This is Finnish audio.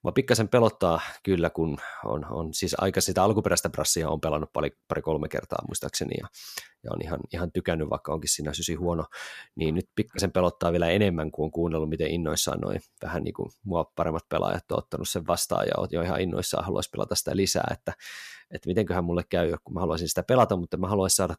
mä pikkasen pelottaa kyllä, kun on, on siis aika sitä alkuperäistä brassia, on pelannut pari, pari, kolme kertaa muistaakseni, ja, ja on ihan, ihan tykännyt, vaikka onkin siinä sysi huono, niin nyt pikkasen pelottaa vielä enemmän, kuin on kuunnellut, miten innoissaan noin vähän niin kuin mua paremmat pelaajat on ottanut sen vastaan, ja on jo ihan innoissaan haluaisi pelata sitä lisää, että että mitenköhän mulle käy, kun mä haluaisin sitä pelata, mutta mä haluaisin saada